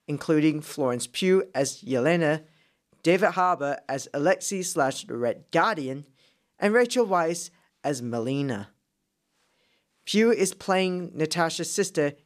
including Florence Pugh as Yelena, David Harbour as Alexei slash the Red Guardian, and Rachel Weisz as Melina. Pugh is playing Natasha's sister,